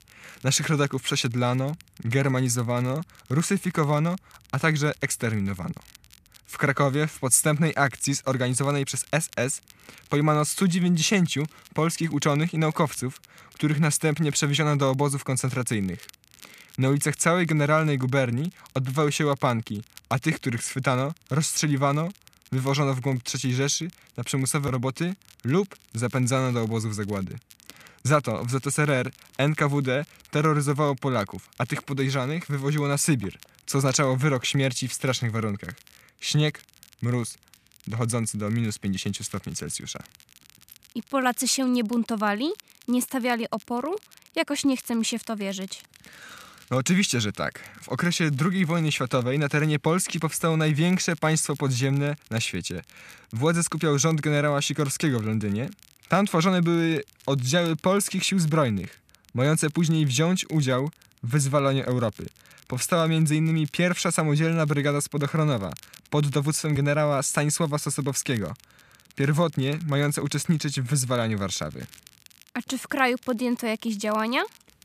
Naszych rodaków przesiedlano, germanizowano, rusyfikowano, a także eksterminowano. W Krakowie w podstępnej akcji zorganizowanej przez SS pojmano 190 polskich uczonych i naukowców, których następnie przewieziono do obozów koncentracyjnych. Na ulicach całej generalnej guberni odbywały się łapanki, a tych, których schwytano, rozstrzeliwano, wywożono w głąb III Rzeszy na przymusowe roboty, lub zapędzano do obozów zagłady. Za to w ZSRR NKWD terroryzowało Polaków, a tych podejrzanych wywoziło na Sybir, co oznaczało wyrok śmierci w strasznych warunkach. Śnieg, mróz, dochodzący do minus 50 stopni Celsjusza. I Polacy się nie buntowali, nie stawiali oporu, jakoś nie chce mi się w to wierzyć. No oczywiście, że tak. W okresie II wojny światowej na terenie Polski powstało największe państwo podziemne na świecie. Władzę skupiał rząd generała Sikorskiego w Londynie. Tam tworzone były oddziały polskich sił zbrojnych, mające później wziąć udział w wyzwalaniu Europy. Powstała m.in. pierwsza Samodzielna Brygada Spodochronowa pod dowództwem generała Stanisława Sosobowskiego, pierwotnie mające uczestniczyć w wyzwalaniu Warszawy. A czy w kraju podjęto jakieś działania?